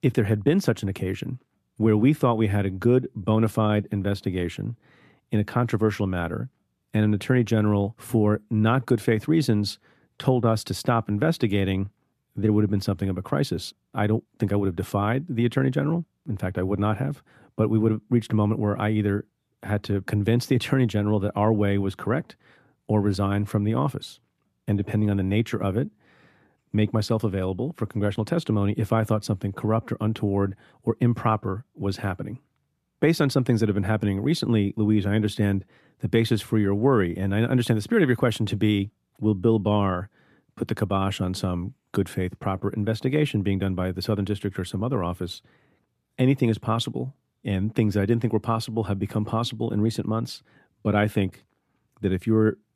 if there had been such an occasion where we thought we had a good bona fide investigation in a controversial matter and an attorney general, for not good faith reasons, told us to stop investigating, there would have been something of a crisis. I don't think I would have defied the attorney general. In fact, I would not have. But we would have reached a moment where I either had to convince the Attorney General that our way was correct or resign from the office. And depending on the nature of it, make myself available for congressional testimony if I thought something corrupt or untoward or improper was happening. Based on some things that have been happening recently, Louise, I understand the basis for your worry. And I understand the spirit of your question to be will Bill Barr put the kibosh on some good faith, proper investigation being done by the Southern District or some other office? Anything is possible. And things that I didn't think were possible have become possible in recent months. But I think that if you're